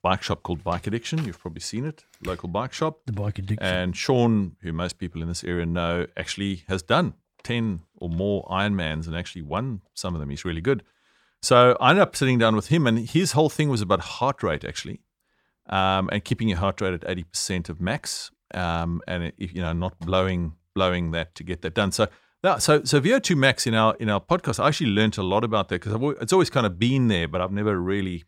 bike shop called Bike Addiction. You've probably seen it, local bike shop. The Bike Addiction. And Sean, who most people in this area know, actually has done ten or more Ironmans and actually won some of them. He's really good. So I ended up sitting down with him, and his whole thing was about heart rate, actually, um, and keeping your heart rate at eighty percent of max. Um, and it, you know not blowing blowing that to get that done so so so vo2 max in our in our podcast i actually learnt a lot about that because w- it's always kind of been there but i've never really